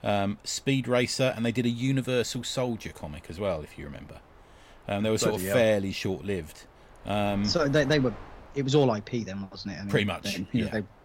Um Speed Racer, and they did a Universal Soldier comic as well, if you remember. Um they were Bloody sort of yeah. fairly short lived. Um So they, they were it was all IP then, wasn't it? I mean, pretty much, then, yeah.